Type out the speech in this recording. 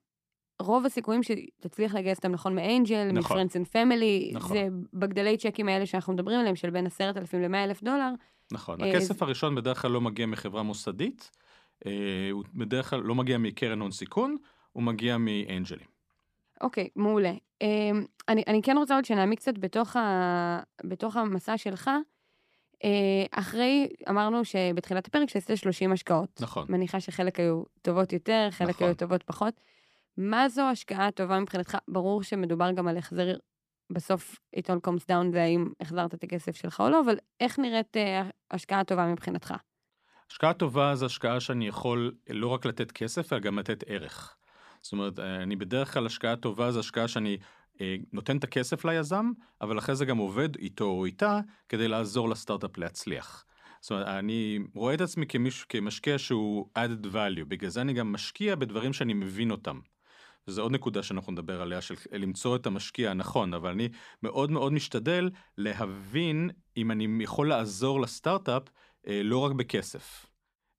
רוב הסיכויים שתצליח לגייס אותם, נכון, מאנג'ל, מפרינג' אנד פמילי, זה בגדלי צ'קים האלה שאנחנו מדברים עליהם, של בין עשרת אלפים למאה אלף דולר. נכון, אז... הכסף הראשון בדרך כלל לא מגיע מחברה מוסדית, הוא בדרך כלל לא מגיע מקרן הון סיכון, הוא מגיע מאנג'לי. אוקיי, מעולה. אני, אני כן רוצה עוד שנעמיק קצת בתוך, ה, בתוך המסע שלך, אחרי, אמרנו שבתחילת הפרק שתעשה 30 השקעות. נכון. מניחה שחלק היו טובות יותר, חלק נכון. היו טובות פחות. מה זו השקעה טובה מבחינתך? ברור שמדובר גם על החזר, בסוף עיתון קומס דאון, האם החזרת את הכסף שלך או לא, אבל איך נראית השקעה טובה מבחינתך? השקעה טובה זו השקעה שאני יכול לא רק לתת כסף, אלא גם לתת ערך. זאת אומרת, אני בדרך כלל השקעה טובה זו השקעה שאני נותן את הכסף ליזם, אבל אחרי זה גם עובד איתו או איתה כדי לעזור לסטארט-אפ להצליח. זאת אומרת, אני רואה את עצמי כמש... כמשקיע שהוא added value, בגלל זה אני גם משקיע בדברים שאני מבין אותם. זה עוד נקודה שאנחנו נדבר עליה של למצוא את המשקיע הנכון אבל אני מאוד מאוד משתדל להבין אם אני יכול לעזור לסטארט-אפ אה, לא רק בכסף.